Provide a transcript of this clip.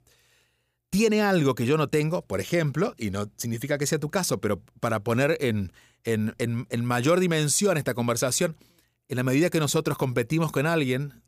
tiene algo que yo no tengo, por ejemplo, y no significa que sea tu caso, pero para poner en, en, en, en mayor dimensión esta conversación, en la medida que nosotros competimos con alguien,